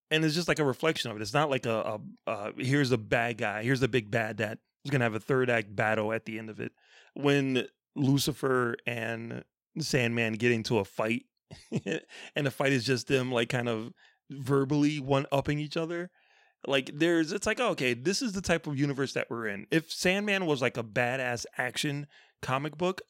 And it's just like a reflection of it. It's not like a, a, a here's a bad guy, here's a big bad that is going to have a third act battle at the end of it. When Lucifer and Sandman get into a fight and the fight is just them like kind of, verbally one upping each other like there's it's like okay this is the type of universe that we're in if sandman was like a badass action comic book